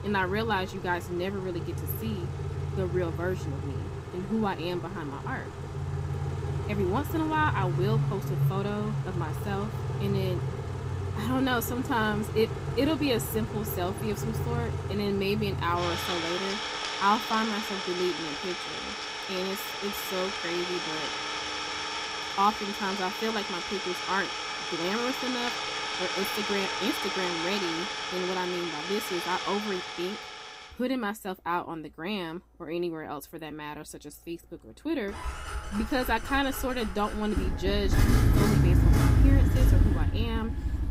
and i realize you guys never really get to see the real version of me and who i am behind my art every once in a while i will post a photo of myself and then i don't know sometimes it it'll be a simple selfie of some sort and then maybe an hour or so later i'll find myself deleting that picture and it's it's so crazy but oftentimes i feel like my pictures aren't glamorous enough or instagram instagram ready and what i mean by this is i overthink putting myself out on the gram or anywhere else for that matter such as facebook or twitter because i kind of sort of don't want to be judged solely based off my appearances or who i am